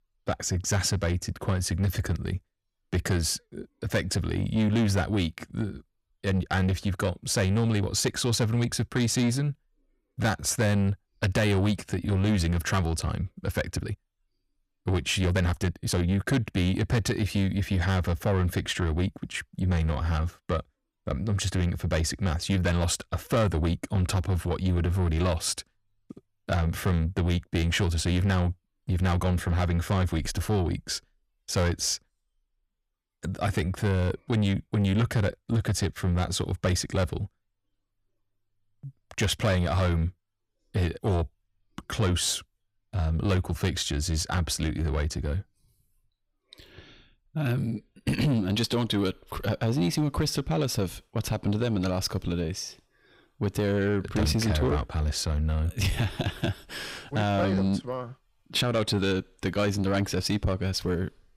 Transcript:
that's exacerbated quite significantly because effectively you lose that week and and if you've got say normally what six or seven weeks of pre-season that's then a day a week that you're losing of travel time effectively which you'll then have to so you could be if you if you have a foreign fixture a week which you may not have but I'm just doing it for basic maths you've then lost a further week on top of what you would have already lost um, from the week being shorter so you've now you've now gone from having five weeks to four weeks so it's I think the when you when you look at it look at it from that sort of basic level, just playing at home, or close um, local fixtures is absolutely the way to go. Um, and just don't do it. Has any seen what Crystal Palace have? What's happened to them in the last couple of days with their they don't preseason care tour? about Palace, so no. Yeah. um, play shout out to the the guys in the Ranks FC podcast. Where.